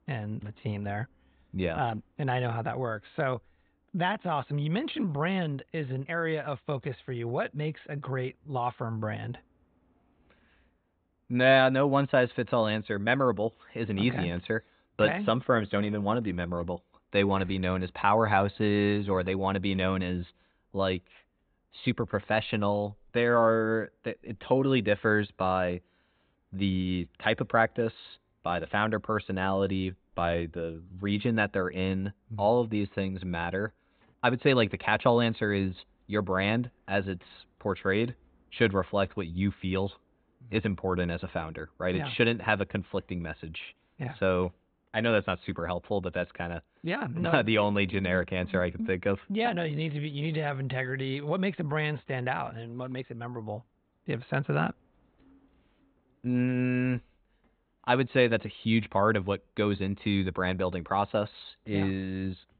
and the team there yeah um, and i know how that works so that's awesome you mentioned brand is an area of focus for you what makes a great law firm brand nah no one-size-fits-all answer memorable is an okay. easy answer but okay. some firms don't even want to be memorable they want to be known as powerhouses or they want to be known as like Super professional. There are, it totally differs by the type of practice, by the founder personality, by the region that they're in. Mm-hmm. All of these things matter. I would say, like, the catch all answer is your brand, as it's portrayed, should reflect what you feel is important as a founder, right? Yeah. It shouldn't have a conflicting message. Yeah. So, I know that's not super helpful, but that's kind of yeah no. not the only generic answer I can think of. Yeah, no, you need to be, you need to have integrity. What makes a brand stand out and what makes it memorable? Do you have a sense of that? Mm, I would say that's a huge part of what goes into the brand building process yeah. is